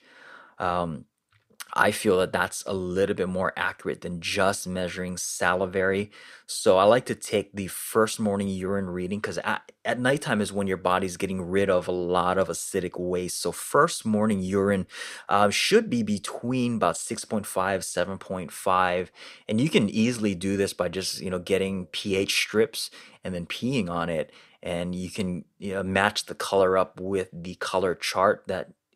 Um, i feel that that's a little bit more accurate than just measuring salivary so i like to take the first morning urine reading because at, at nighttime is when your body's getting rid of a lot of acidic waste so first morning urine uh, should be between about 6.5 7.5 and you can easily do this by just you know getting ph strips and then peeing on it and you can you know, match the color up with the color chart that